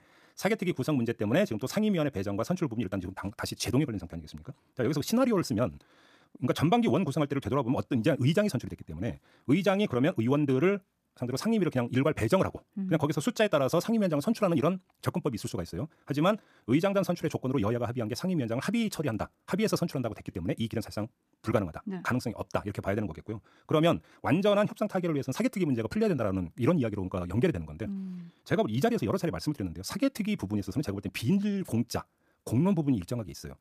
사계특위 구성 문제 때문에 지금 또 상임위원회 배정과 선출 부분이 일단 지금 당, 다시 제동이 걸린 상태 아니겠습니까. 자, 여기서 시나리오를 쓰면 그러니까 전반기 원구성할 때를 되돌아보면 어떤 이제 의장이 선출이 됐기 때문에 의장이 그러면 의원들을 상대로 상임위를 그냥 일괄 배정을 하고 그냥 거기서 숫자에 따라서 상임위원장을 선출하는 이런 접근법이 있을 수가 있어요. 하지만 의장단 선출의 조건으로 여야가 합의한 게 상임위원장을 합의 처리한다, 합의해서 선출한다고 됐기 때문에 이 길은 사실상 불가능하다, 네. 가능성이 없다 이렇게 봐야 되는 거겠고요. 그러면 완전한 협상 타결을 위해서는 사개특위 문제가 풀려야 된다라는 이런 이야기로 뭔가 그러니까 연결이 되는 건데요. 음. 제가 우이 자리에서 여러 차례 말씀을 드렸는데요. 사개특위 부분에 있어서는 제가 볼때 비닐 공짜 공론 부분이 일정하게 있어요.